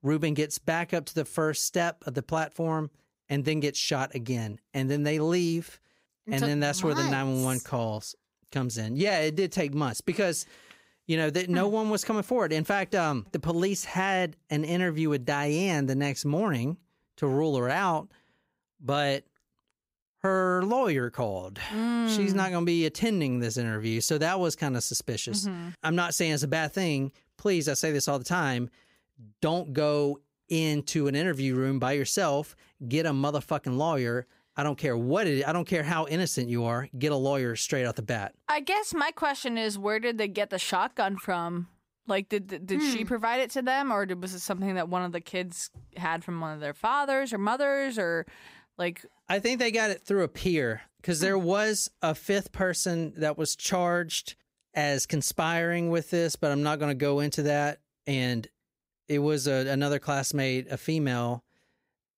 Ruben gets back up to the first step of the platform and then gets shot again. And then they leave. And then that's months. where the 911 calls comes in. Yeah, it did take months because, you know, that no one was coming forward. In fact, um, the police had an interview with Diane the next morning to rule her out, but her lawyer called. Mm. She's not gonna be attending this interview. So that was kind of suspicious. Mm-hmm. I'm not saying it's a bad thing. Please, I say this all the time. Don't go into an interview room by yourself. Get a motherfucking lawyer. I don't care what it is. I don't care how innocent you are. Get a lawyer straight out the bat. I guess my question is where did they get the shotgun from? Like did did hmm. she provide it to them or did, was it something that one of the kids had from one of their fathers or mothers or like I think they got it through a peer cuz there was a fifth person that was charged as conspiring with this, but I'm not going to go into that and it was a, another classmate, a female,